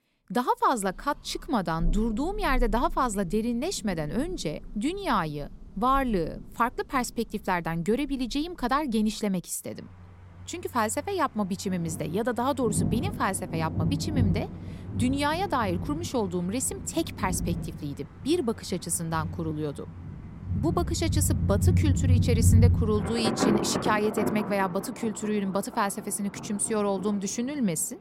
Daha fazla kat çıkmadan, durduğum yerde daha fazla derinleşmeden önce dünyayı, varlığı, farklı perspektiflerden görebileceğim kadar genişlemek istedim. Çünkü felsefe yapma biçimimizde ya da daha doğrusu benim felsefe yapma biçimimde dünyaya dair kurmuş olduğum resim tek perspektifliydi. Bir bakış açısından kuruluyordu. Bu bakış açısı Batı kültürü içerisinde kurulduğu için şikayet etmek veya Batı kültürünün Batı felsefesini küçümsüyor olduğum